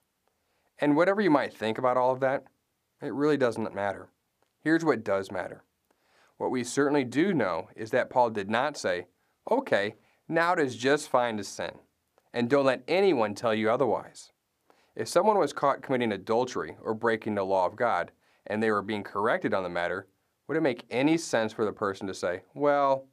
and whatever you might think about all of that it really doesn't matter here's what does matter what we certainly do know is that paul did not say okay now it is just fine to sin and don't let anyone tell you otherwise if someone was caught committing adultery or breaking the law of god and they were being corrected on the matter would it make any sense for the person to say well